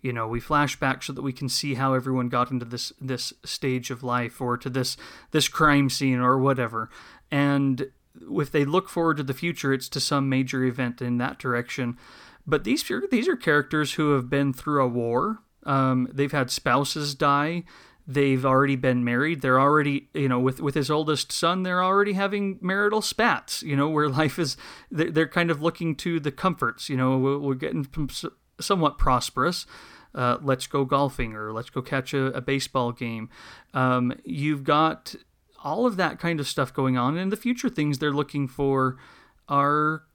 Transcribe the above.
you know we flashback so that we can see how everyone got into this this stage of life or to this this crime scene or whatever and if they look forward to the future it's to some major event in that direction but these, these are characters who have been through a war um, they've had spouses die They've already been married. They're already, you know, with, with his oldest son. They're already having marital spats. You know, where life is, they're kind of looking to the comforts. You know, we're getting somewhat prosperous. Uh, let's go golfing, or let's go catch a, a baseball game. Um, you've got all of that kind of stuff going on, and in the future things they're looking for are